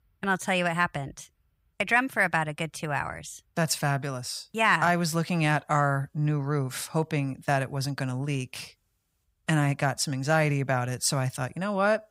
And I'll tell you what happened. I drummed for about a good two hours. That's fabulous. Yeah. I was looking at our new roof, hoping that it wasn't going to leak. And I got some anxiety about it. So I thought, you know what?